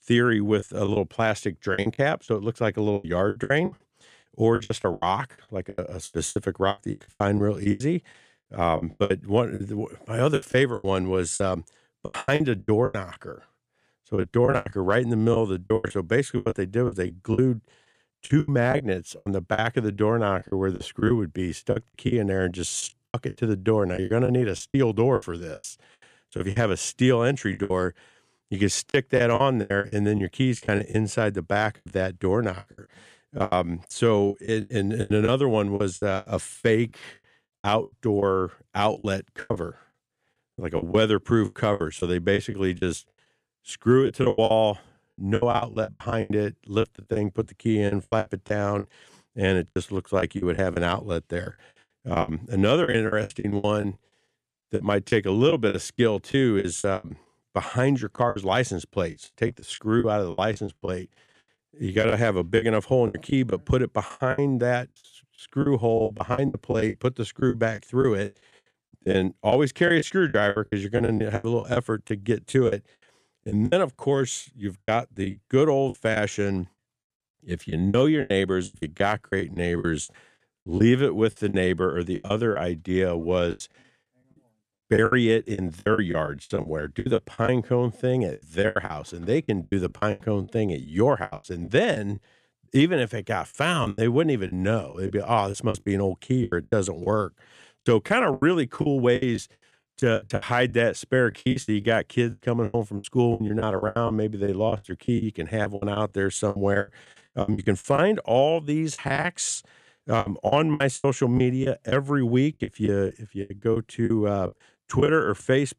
theory with a little plastic drain cap. So it looks like a little yard drain or just a rock like a, a specific rock that you could find real easy. Um, but one, my other favorite one was um, behind a door knocker. So a door knocker right in the middle of the door. So basically what they did was they glued two magnets on the back of the door knocker where the screw would be, stuck the key in there and just stuck it to the door. Now you're going to need a steel door for this. so if you have a steel entry door you can stick that on there and then your keys kind of inside the back of that door knocker. Um, so it, and, and another one was a, a fake outdoor outlet cover like a weatherproof cover so they basically just, Screw it to the wall, no outlet behind it. Lift the thing, put the key in, flap it down, and it just looks like you would have an outlet there. Um, another interesting one that might take a little bit of skill too is um, behind your car's license plate. So take the screw out of the license plate. You got to have a big enough hole in your key, but put it behind that screw hole, behind the plate, put the screw back through it, and always carry a screwdriver because you're going to have a little effort to get to it. And then, of course, you've got the good old fashioned if you know your neighbors, if you got great neighbors, leave it with the neighbor or the other idea was bury it in their yard somewhere, do the pine cone thing at their house, and they can do the pine cone thing at your house and then, even if it got found, they wouldn't even know they would be, oh, this must be an old key or it doesn't work, so kind of really cool ways. To, to hide that spare key. So, you got kids coming home from school when you're not around. Maybe they lost their key. You can have one out there somewhere. Um, you can find all these hacks um, on my social media every week. If you if you go to uh, Twitter or